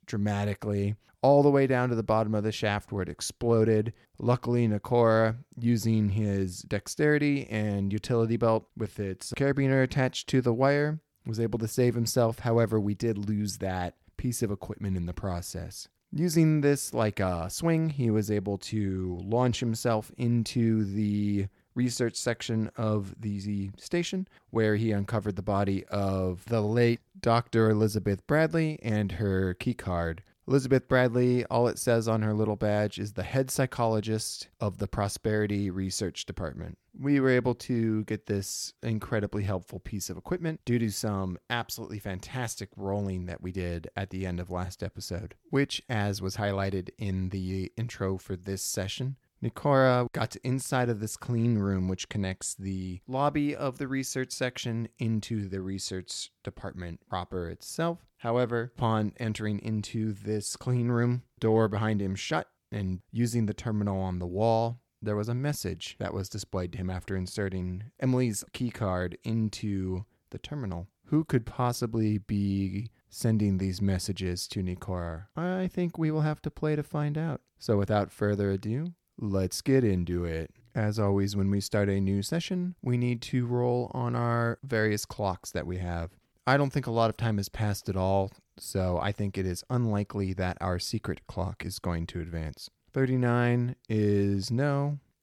dramatically all the way down to the bottom of the shaft where it exploded. Luckily, Nakora, using his dexterity and utility belt with its carabiner attached to the wire, was able to save himself. However, we did lose that piece of equipment in the process. Using this like a swing, he was able to launch himself into the research section of the z station where he uncovered the body of the late dr elizabeth bradley and her key card elizabeth bradley all it says on her little badge is the head psychologist of the prosperity research department we were able to get this incredibly helpful piece of equipment due to some absolutely fantastic rolling that we did at the end of last episode which as was highlighted in the intro for this session nikora got inside of this clean room which connects the lobby of the research section into the research department proper itself. however, upon entering into this clean room, door behind him shut, and using the terminal on the wall, there was a message that was displayed to him after inserting emily's key card into the terminal. who could possibly be sending these messages to nikora? i think we will have to play to find out. so without further ado. Let's get into it. As always, when we start a new session, we need to roll on our various clocks that we have. I don't think a lot of time has passed at all, so I think it is unlikely that our secret clock is going to advance. 39 is no.